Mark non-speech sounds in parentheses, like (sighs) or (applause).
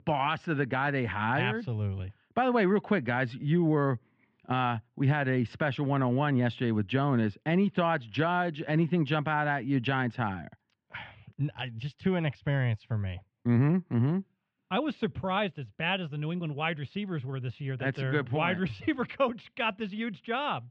boss of the guy they hired? Absolutely. By the way, real quick, guys, you were. uh We had a special one-on-one yesterday with Jonas. Any thoughts, Judge? Anything jump out at you? Giants hire. (sighs) just too inexperienced for me. Hmm. Hmm. I was surprised, as bad as the New England wide receivers were this year, that That's their a good wide receiver coach got this huge job.